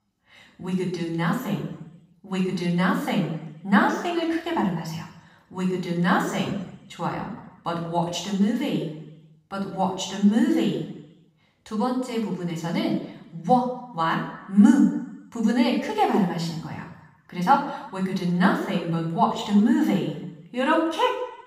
We could do nothing, we could do nothing, nothing을 크게 발음하세요. We could do nothing, 좋아요. But watch the movie. but watch the movie. 두 번째 부분에서는 와와무 부분을 크게 발음하시는 거예요. 그래서 we could do nothing but watch the movie. 요렇게